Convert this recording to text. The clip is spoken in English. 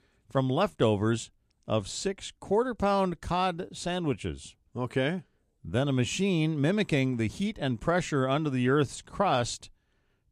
from leftovers of 6 quarter pound cod sandwiches. Okay. Then a machine mimicking the heat and pressure under the earth's crust